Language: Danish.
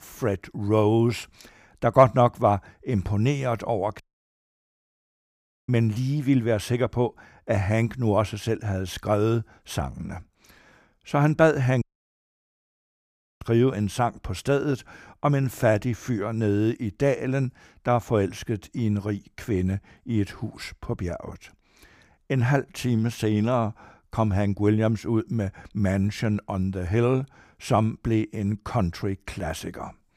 Fred Rose, der godt nok var imponeret over knægtens men lige ville være sikker på, at Hank nu også selv havde skrevet sangene. Så han bad Hank skrive en sang på stedet, om en fattig fyr nede i dalen, der er forelsket i en rig kvinde i et hus på bjerget. En halv time senere kom han Williams ud med Mansion on the Hill, som blev en country-klassiker.